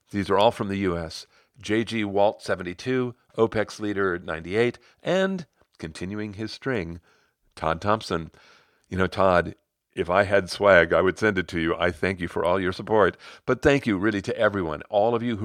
these are all from the US, JG Walt72 opex leader 98 and continuing his string todd thompson you know todd if i had swag i would send it to you i thank you for all your support but thank you really to everyone all of you